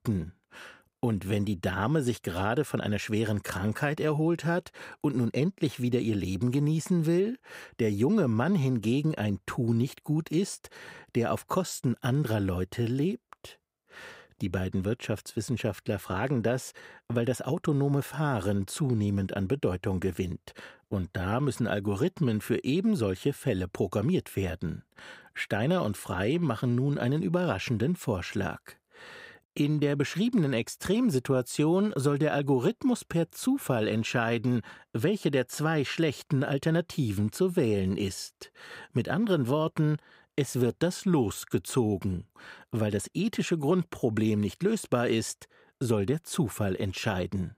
Und wenn die Dame sich gerade von einer schweren Krankheit erholt hat und nun endlich wieder ihr Leben genießen will, der junge Mann hingegen ein Tu nicht gut ist, der auf Kosten anderer Leute lebt? Die beiden Wirtschaftswissenschaftler fragen das, weil das autonome Fahren zunehmend an Bedeutung gewinnt und da müssen Algorithmen für ebensolche Fälle programmiert werden. Steiner und Frei machen nun einen überraschenden Vorschlag. In der beschriebenen Extremsituation soll der Algorithmus per Zufall entscheiden, welche der zwei schlechten Alternativen zu wählen ist. Mit anderen Worten, es wird das Los gezogen. Weil das ethische Grundproblem nicht lösbar ist, soll der Zufall entscheiden.